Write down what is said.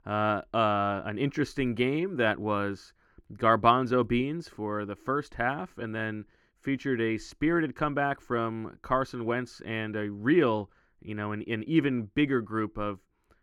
an interesting game that was garbanzo beans for the first half, and then featured a spirited comeback from Carson Wentz and a real, you know, an an even bigger group of, uh,